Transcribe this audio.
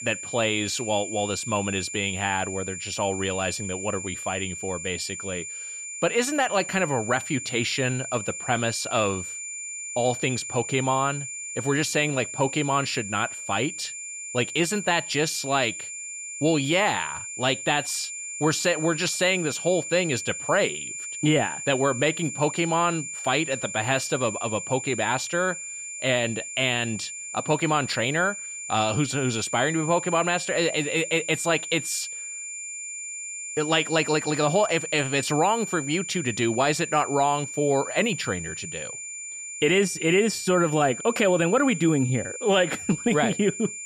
that plays while while this moment is being had, where they're just all realizing that what are we fighting for, basically. But isn't that like kind of a refutation of the premise of all things Pokemon? If we're just saying like Pokemon should not fight, like isn't that just like, well, yeah, like that's we're say, we're just saying this whole thing is depraved yeah that we're making Pokemon fight at the behest of a, of a Pokemaster and and a Pokemon trainer uh, who's, who's aspiring to be a Pokemon master it, it, it, it's like it's like like like like the whole if, if it's wrong for you two to do why is it not wrong for any trainer to do it is it is sort of like okay well then what are we doing here like, right. like you